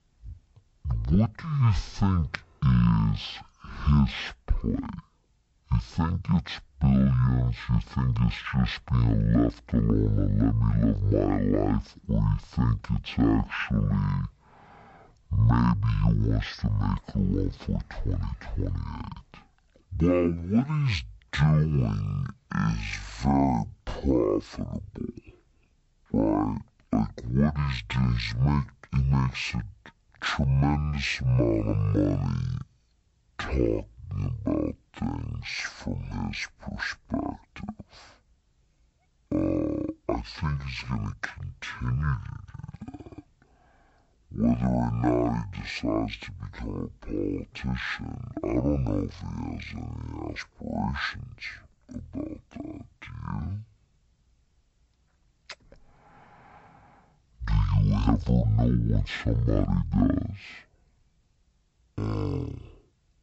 What do you think is his play? You think it's billions, you think it's just being left alone and let me live my life, or you think it's actually, maybe he wants to make a run for 2028? Well, what he's doing is very profitable, right? Like what he's doing, he's make, he makes a tremendous amount of money Talking about things from his perspective. Uh, I think he's going to continue to do that. Whether or not he decides to become a politician, I don't know if he has any aspirations about that. Do you? Do you ever know when somebody does? Mm.